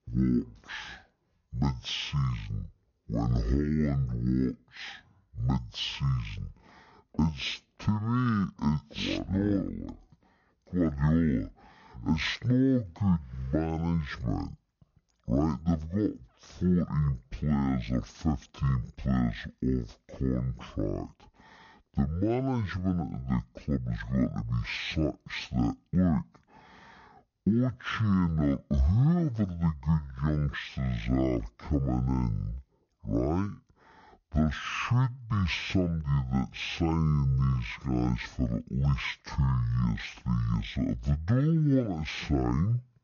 walks. Mid season when Holland walks, mid season. It's to me it's Guardiola. not... Guardiola. Mm. It's not good management, right? They've got fourteen players or fifteen players off contract. The management of the club has got to be such that look, Ochin or whoever the good youngsters are coming in, right? There should be somebody that's signing these guys for at least two years, three years. If they don't want to sign,